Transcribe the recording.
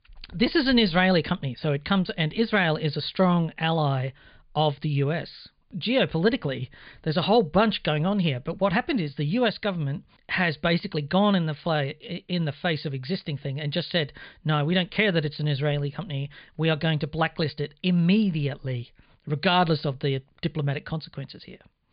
this is an israeli company so it comes and israel is a strong ally of the us geopolitically, there's a whole bunch going on here, but what happened is the us government has basically gone in the, fly, in the face of existing thing and just said, no, we don't care that it's an israeli company, we are going to blacklist it immediately, regardless of the diplomatic consequences here.